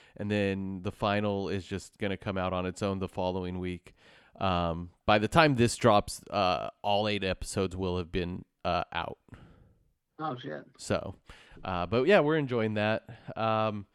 and then the final is just going to come out on its own the following week um by the time this drops, uh all eight episodes will have been uh out. Oh shit. So uh but yeah, we're enjoying that. Um